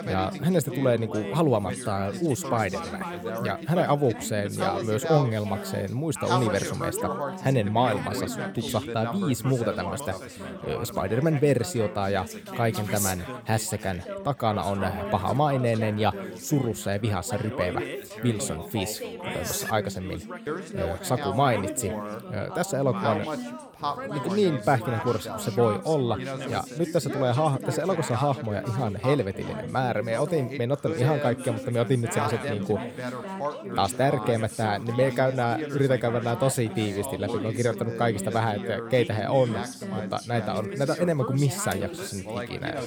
ja hänestä tulee niin kuin, uusi Spider-Man. Ja hänen avukseen ja myös ongelmakseen muista universumeista hänen maailmansa tupsahtaa viisi muuta tämmöistä Spider-Man-versiota ja kaiken tämän hässäkän takana on pahamaineinen ja surussa ja vihassa rypevä Wilson Fisk, kuten tuossa aikaisemmin äh, saku mainitsi. Äh, tässä elokuvan äh, niin, niin pähkinänkuoressa kuin se voi olla. Ja nyt tässä tulee ha- tässä elokossa hahmoja ihan helvetillinen määrä. Me, otin, me en ottanut ihan kaikkea, mutta me otin nyt semmoiset niin taas tärkeimmät tähän, niin me nämä, käydä nämä tosi tiiviisti läpi. Me on kirjoittanut kaikista vähän, että keitä he on, mutta näitä on, näitä on enemmän kuin missään jaksossa nyt ikinä.